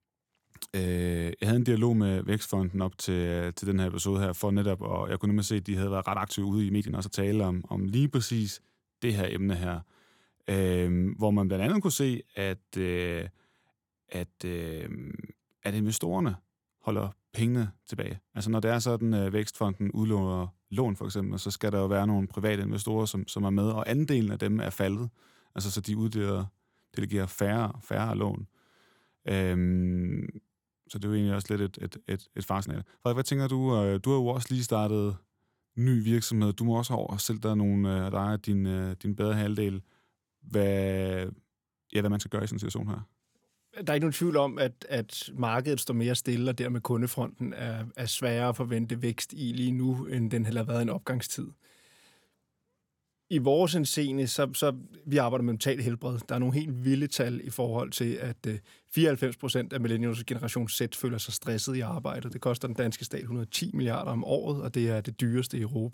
jeg havde en dialog med Vækstfonden op til, til den her episode her, for netop, og jeg kunne nemlig se, at de havde været ret aktive ude i medierne og så tale om, om lige præcis det her emne her, øh, hvor man blandt andet kunne se, at, øh, at, øh, at investorerne holder pengene tilbage. Altså når det er sådan, at Vækstfonden udlåner lån for eksempel, så skal der jo være nogle private investorer, som, som er med, og andelen af dem er faldet. Altså, så de uddeler det der giver færre, færre lån. Øhm, så det er jo egentlig også lidt et, et, et, et farsen af hvad tænker du? Du har jo også lige startet ny virksomhed. Du må også have over selv der er nogle af dig, din, din bedre halvdel, hvad, ja, hvad man skal gøre i sådan en situation her. Der er ikke nogen tvivl om, at, at markedet står mere stille, og dermed kundefronten er, er sværere at forvente vækst i lige nu, end den heller har været en opgangstid i vores indseende, så, så, vi arbejder med mental helbred. Der er nogle helt vilde tal i forhold til, at 94 procent af millennials generation Z føler sig stresset i arbejdet. Det koster den danske stat 110 milliarder om året, og det er det dyreste i